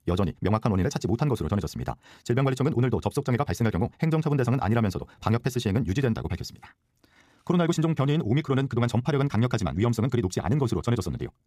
여전히 명확한 원인을 찾지 못한 것으로 전해졌습니다. 질병관리청은 오늘도 접속장애가 발생할 경우 행정처분 대상은 아니라면서도 방역 패스 시행은 유지된다고 밝혔습니다. 코로나19 신종 변이인 오미크론은 그동안 전파력은 강력하지만 위험성은 그리 높지 않은 것으로 전해졌었는데요.